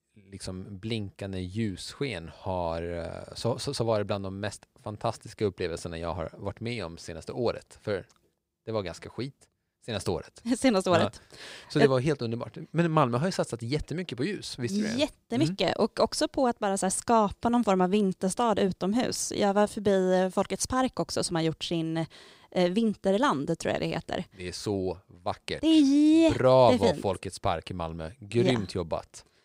Liksom blinkande ljussken har så, så, så var det bland de mest fantastiska upplevelserna jag har varit med om det senaste året. För det var ganska skit senaste året. Det senaste året. Ja. Så det var helt underbart. Men Malmö har ju satsat jättemycket på ljus. Det. Jättemycket. Mm. Och också på att bara skapa någon form av vinterstad utomhus. Jag var förbi Folkets Park också som har gjort sin Vinterland tror jag det heter. Det är så vackert. Är Bra var Folkets Park i Malmö. Grymt ja. jobbat.